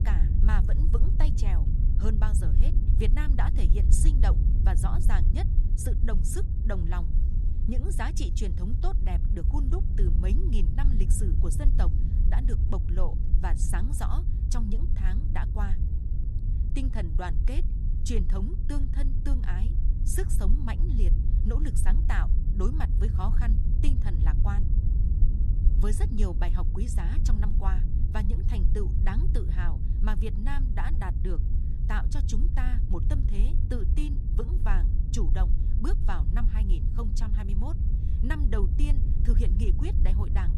cả mà vẫn vững tay trèo hơn bao giờ hết, Việt Nam đã thể hiện sinh động và rõ ràng nhất sự đồng sức đồng lòng, những giá trị truyền thống tốt đẹp được khun đúc từ mấy nghìn năm lịch sử của dân tộc đã được bộc lộ và sáng rõ trong những tháng đã qua. Tinh thần đoàn kết, truyền thống tương thân tương ái, sức sống mãnh liệt, nỗ lực sáng tạo, đối mặt với khó khăn, tinh thần lạc quan. Với rất nhiều bài học quý giá trong năm qua và những thành tựu đáng tự hào mà Việt Nam đã đạt được tạo cho chúng ta một tâm thế tự tin, vững vàng, chủ động bước vào năm 2021, năm đầu tiên thực hiện nghị quyết đại hội Đảng